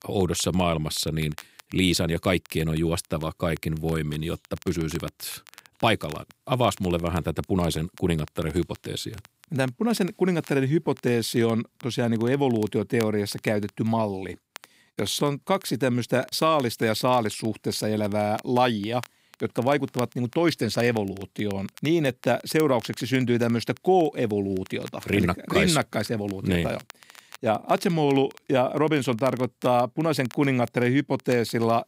oudossa maailmassa niin Liisan ja kaikkien on juostava kaikin voimin, jotta pysyisivät paikallaan. Avaas mulle vähän tätä punaisen kuningattaren hypoteesia. Tämä punaisen kuningattaren hypoteesi on tosiaan niin kuin evoluutioteoriassa käytetty malli, Jos on kaksi tämmöistä saalista ja saalissuhteessa elävää lajia, jotka vaikuttavat niin toistensa evoluutioon niin, että seuraukseksi syntyy tämmöistä koevoluutiota. Rinnakkais. rinnakkais- Rinnakkaisevoluutiota, niin. Ja Atsemoulu ja Robinson tarkoittaa punaisen kuningattaren hypoteesilla